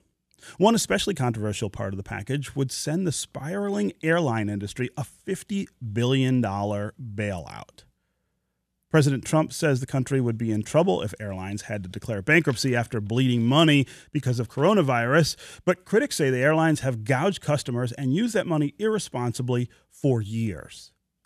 One especially controversial part of the package would send the spiraling airline industry a $50 billion bailout. President Trump says the country would be in trouble if airlines had to declare bankruptcy after bleeding money because of coronavirus. But critics say the airlines have gouged customers and used that money irresponsibly for years,